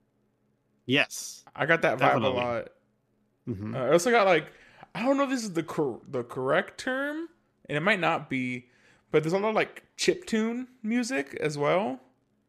Yes. I got that vibe definitely. a lot. Mm-hmm. Uh, I also got like, I don't know if this is the cor- the correct term, and it might not be, but there's a lot of like chiptune music as well.